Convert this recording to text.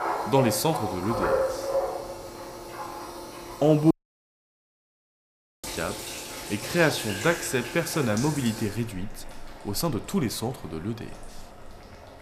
dans les centres de l'EDS. Embauche handicap et création d'accès personnes à mobilité réduite au sein de tous les centres de l'EDS.